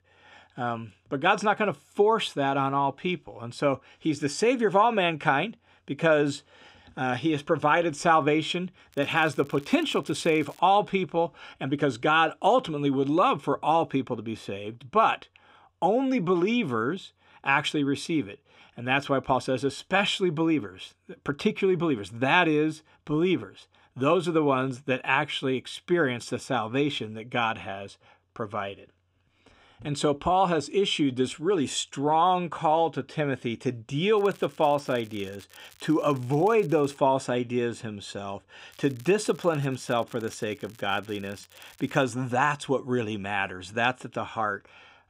um, but god's not going to force that on all people and so he's the savior of all mankind because uh, he has provided salvation that has the potential to save all people and because god ultimately would love for all people to be saved but only believers actually receive it and that's why paul says especially believers particularly believers that is believers those are the ones that actually experience the salvation that God has provided. And so Paul has issued this really strong call to Timothy to deal with the false ideas, to avoid those false ideas himself, to discipline himself for the sake of godliness, because that's what really matters. That's at the heart